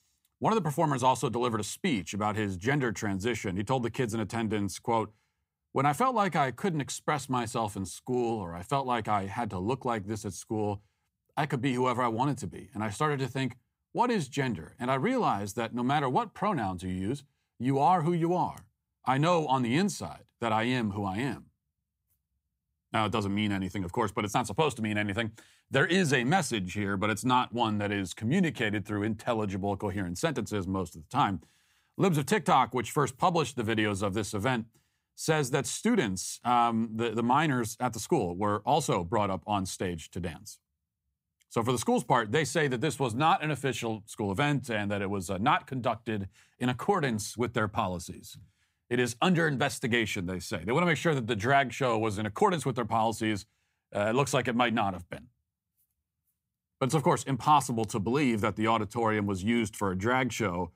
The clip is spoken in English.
one of the performers also delivered a speech about his gender transition. He told the kids in attendance, quote, when I felt like I couldn't express myself in school, or I felt like I had to look like this at school, I could be whoever I wanted to be. And I started to think, what is gender? And I realized that no matter what pronouns you use, you are who you are. I know on the inside that I am who I am. Now, it doesn't mean anything, of course, but it's not supposed to mean anything. There is a message here, but it's not one that is communicated through intelligible, coherent sentences most of the time. Libs of TikTok, which first published the videos of this event, Says that students, um, the, the minors at the school, were also brought up on stage to dance. So, for the school's part, they say that this was not an official school event and that it was uh, not conducted in accordance with their policies. It is under investigation, they say. They want to make sure that the drag show was in accordance with their policies. Uh, it looks like it might not have been. But it's, of course, impossible to believe that the auditorium was used for a drag show